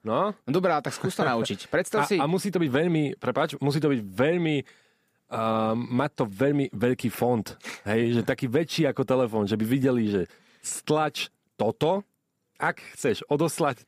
no? dobrá, tak skús to naučiť. Predstav a, si... a musí to byť veľmi, prepáč, musí to byť veľmi, uh, mať to veľmi veľký fond. Hej, že taký väčší ako telefón, že by videli, že stlač toto, ak chceš odoslať